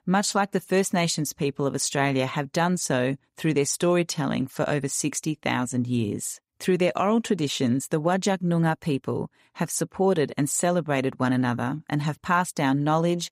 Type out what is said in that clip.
much like the first nations people of australia have done so through their storytelling for over 60000 years through their oral traditions, the Wajaknunga people have supported and celebrated one another and have passed down knowledge,